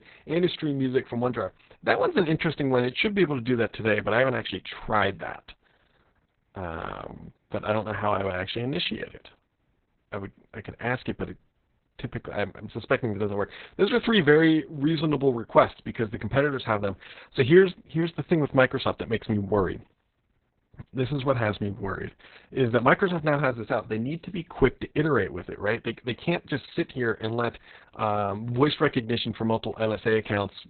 and to stream music from OneDrive. That one's an interesting one. It should be able to do that today, but I haven't actually tried that. Um, but I don't know how I would actually initiate it. I would, I could ask it, but it typically, I'm, I'm suspecting that doesn't work. Those are three very reasonable requests because the competitors have them. So here's here's the thing with Microsoft that makes me worried. This is what has me worried is that Microsoft now has this out. They need to be quick to iterate with it, right? They, they can't just sit here and let um, voice recognition for multiple MSA accounts